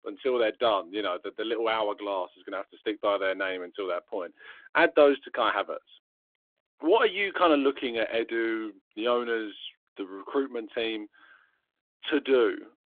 But until they're done, you know, the, the little hourglass is going to have to stick by their name until that point. Add those to Kai kind of Havertz. What are you kind of looking at? Edu, the owners, the recruitment team to do,